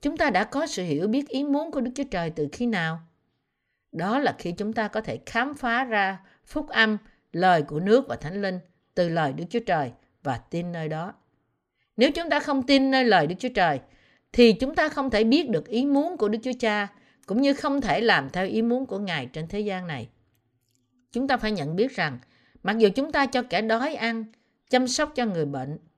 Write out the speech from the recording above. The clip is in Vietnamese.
ta đã có sự hiểu biết ý muốn của Đức Chúa Trời từ khi nào? Đó là khi chúng ta có thể khám phá ra phúc âm lời của nước và thánh linh từ lời Đức Chúa Trời và tin nơi đó. Nếu chúng ta không tin nơi lời Đức Chúa Trời, thì chúng ta không thể biết được ý muốn của Đức Chúa Cha cũng như không thể làm theo ý muốn của Ngài trên thế gian này. Chúng ta phải nhận biết rằng, mặc dù chúng ta cho kẻ đói ăn, chăm sóc cho người bệnh,